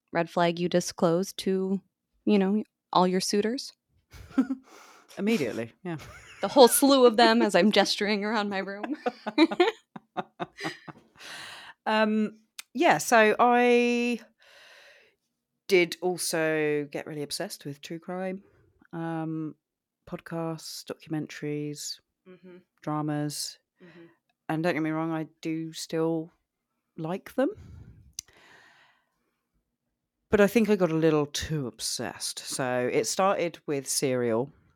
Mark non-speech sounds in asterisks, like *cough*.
red flag you disclosed to, you know, all your suitors? *laughs* Immediately, yeah. The whole slew of them, *laughs* as I'm gesturing around my room. *laughs* um. Yeah, so I did also get really obsessed with true crime, um, podcasts, documentaries, mm-hmm. dramas. Mm-hmm. And don't get me wrong, I do still like them. But I think I got a little too obsessed. So it started with Serial,